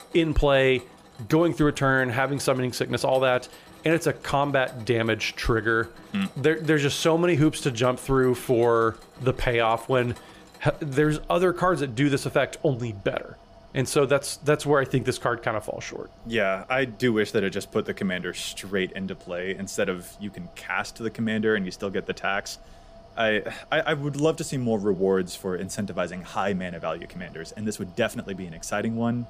in play going through a turn having summoning sickness all that and it's a combat damage trigger. Mm. There, there's just so many hoops to jump through for the payoff. When ha- there's other cards that do this effect only better, and so that's that's where I think this card kind of falls short. Yeah, I do wish that it just put the commander straight into play instead of you can cast the commander and you still get the tax. I I, I would love to see more rewards for incentivizing high mana value commanders, and this would definitely be an exciting one.